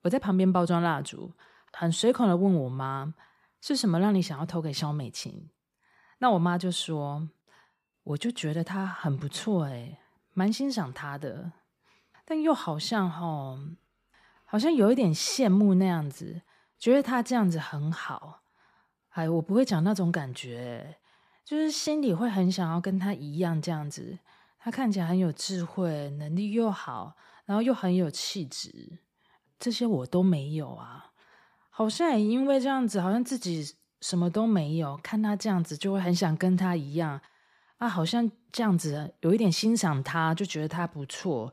我在旁边包装蜡烛，很随口的问我妈。是什么让你想要投给肖美琴？那我妈就说：“我就觉得她很不错诶蛮欣赏她的，但又好像吼、哦、好像有一点羡慕那样子，觉得她这样子很好。哎，我不会讲那种感觉，就是心里会很想要跟她一样这样子。她看起来很有智慧，能力又好，然后又很有气质，这些我都没有啊。”好像也因为这样子，好像自己什么都没有。看他这样子，就会很想跟他一样啊，好像这样子有一点欣赏他，就觉得他不错，